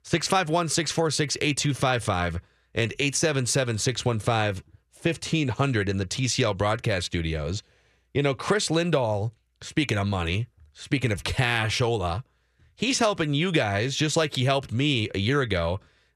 651 646 8255 and 877 615 1500 in the TCL broadcast studios. You know, Chris Lindahl, speaking of money, speaking of cashola, he's helping you guys, just like he helped me a year ago,